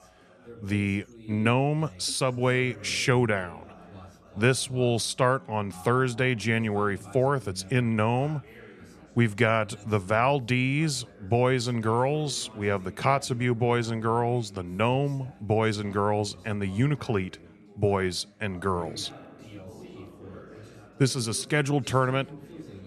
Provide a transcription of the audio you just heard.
the Nome Subway Showdown. This will start on Thursday, January 4th. It's in Nome. We've got the Valdez boys and girls. We have the Kotzebue boys and girls, the Nome boys and girls, and the Uniclete boys and girls. This is a scheduled tournament.